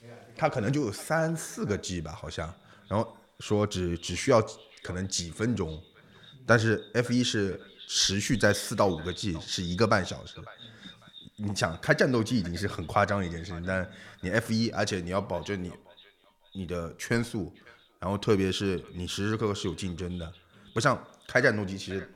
，他可能就有三四个 G 吧，好像，然后说只只需要可能几分钟，但是 F1 是持续在四到五个 G，是一个半小时。你想开战斗机已经是很夸张一件事情，但你 F1，而且你要保证你你的圈速，然后特别是你时时刻刻是有竞争的，不像开战斗机其实。